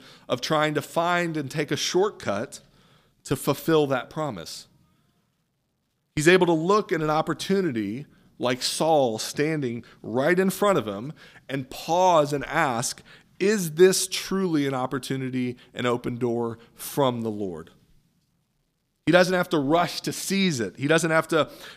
of trying to find and take a shortcut to fulfill that promise. He's able to look at an opportunity like Saul standing right in front of him and pause and ask, is this truly an opportunity, an open door from the Lord? He doesn't have to rush to seize it. He doesn't have to